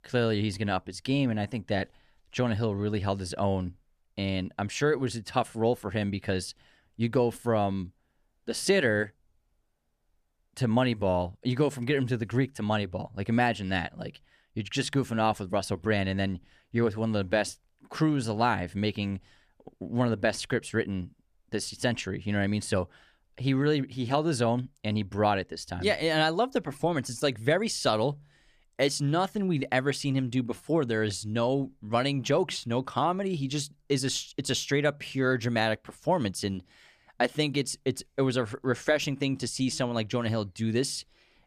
clearly he's gonna up his game and I think that Jonah Hill really held his own and I'm sure it was a tough role for him because you go from the sitter to Moneyball. You go from getting to the Greek to Moneyball. Like imagine that. Like you're just goofing off with Russell Brand and then you're with one of the best crews alive making one of the best scripts written this century, you know what I mean? So he really he held his own and he brought it this time. Yeah, and I love the performance. It's like very subtle. It's nothing we've ever seen him do before. There is no running jokes, no comedy. He just is a, it's a straight up pure dramatic performance and I think it's it's it was a refreshing thing to see someone like Jonah Hill do this,